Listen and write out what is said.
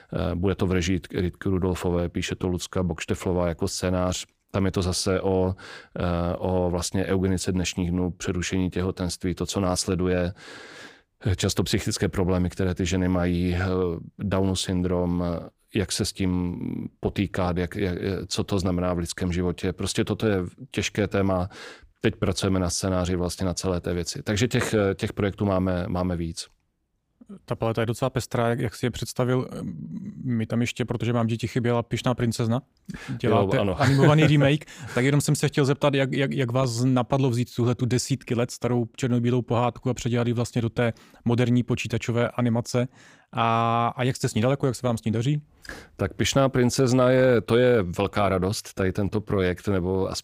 Bude to v Rudolfové, píše to Lucka Bokšteflová jako scénář. Tam je to zase o, o vlastně eugenice dnešních dnů, přerušení těhotenství, to, co následuje, často psychické problémy, které ty ženy mají, Downu syndrom. Jak se s tím potýkat, jak, jak, co to znamená v lidském životě. Prostě toto je těžké téma. Teď pracujeme na scénáři, vlastně na celé té věci. Takže těch, těch projektů máme máme víc. Ta paleta je docela pestrá, jak, jak si je představil. My tam ještě, protože mám děti, chyběla pišná princezna děláte no, ano. animovaný remake, tak jenom jsem se chtěl zeptat, jak, jak, jak vás napadlo vzít tuhle tu desítky let starou černobílou pohádku a předělat ji vlastně do té moderní počítačové animace. A, a jak jste s ní daleko, jak se vám s ní daří? Tak Pišná princezna je, to je velká radost, tady tento projekt, nebo